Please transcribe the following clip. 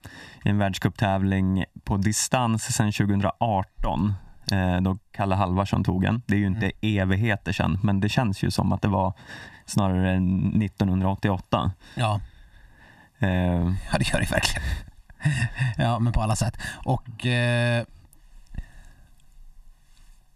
i en världskupptävling på distans sedan 2018, eh, då kalla Halvarsson tog den. Det är ju mm. inte evigheter sedan, men det känns ju som att det var snarare 1988 Ja, eh, ja det gör det ju verkligen. ja, men på alla sätt. Och... Eh...